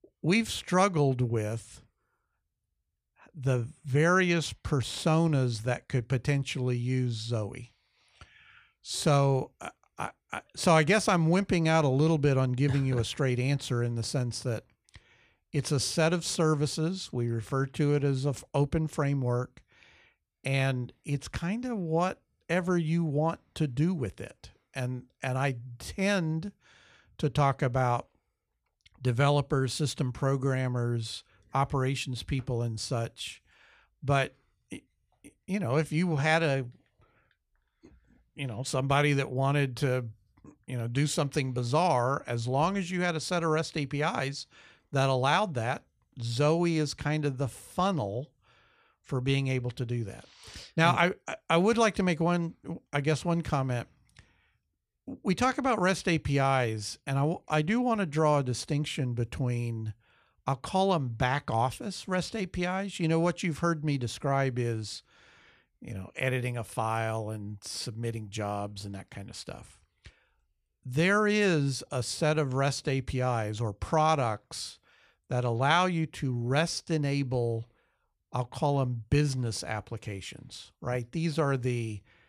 We've struggled with. The various personas that could potentially use Zoe. So, I, I, so I guess I'm wimping out a little bit on giving you a straight answer in the sense that it's a set of services. We refer to it as an f- open framework, and it's kind of whatever you want to do with it. And and I tend to talk about developers, system programmers operations people and such but you know if you had a you know somebody that wanted to you know do something bizarre as long as you had a set of rest apis that allowed that Zoe is kind of the funnel for being able to do that now mm-hmm. I I would like to make one I guess one comment we talk about rest apis and I, I do want to draw a distinction between, I'll call them back office REST APIs. You know what you've heard me describe is, you know, editing a file and submitting jobs and that kind of stuff. There is a set of REST APIs or products that allow you to REST enable. I'll call them business applications. Right. These are the